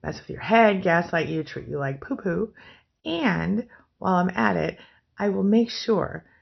mess with your head, gaslight you, treat you like poo poo, and while I'm at it, I will make sure